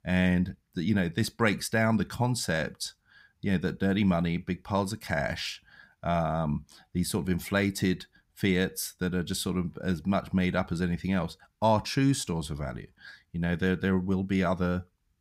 and the, you know this breaks down the concept you know that dirty money big piles of cash um, these sort of inflated fiats that are just sort of as much made up as anything else are true stores of value you know there, there will be other